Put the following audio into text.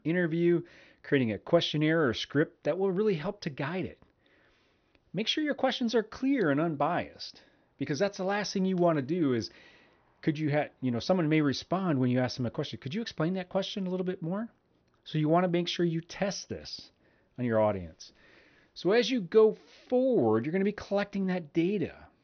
interview, creating a questionnaire or a script that will really help to guide it. Make sure your questions are clear and unbiased, because that's the last thing you wanna do is could you have, you know, someone may respond when you ask them a question. Could you explain that question a little bit more? So, you wanna make sure you test this on your audience. So, as you go forward, you're gonna be collecting that data.